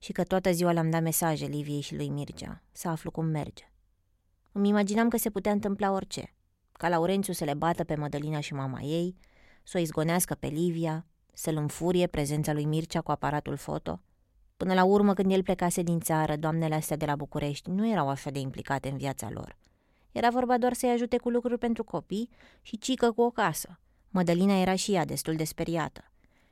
și că toată ziua le-am dat mesaje Liviei și lui Mircea să aflu cum merge. Îmi imaginam că se putea întâmpla orice, ca Laurențiu să le bată pe Madalina și mama ei, să o izgonească pe Livia, să-l înfurie prezența lui Mircea cu aparatul foto. Până la urmă, când el plecase din țară, doamnele astea de la București nu erau așa de implicate în viața lor. Era vorba doar să-i ajute cu lucruri pentru copii și cică cu o casă. Mădălina era și ea destul de speriată.